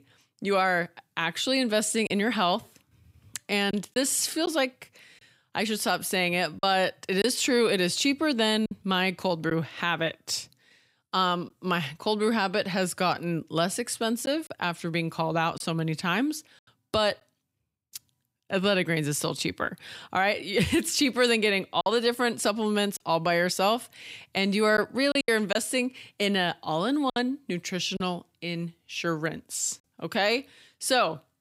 You are actually investing in your health. And this feels like I should stop saying it, but it is true. It is cheaper than my cold brew habit. Um my cold brew habit has gotten less expensive after being called out so many times but athletic greens is still cheaper. All right? It's cheaper than getting all the different supplements all by yourself and you are really you're investing in an all-in-one nutritional insurance, okay? So,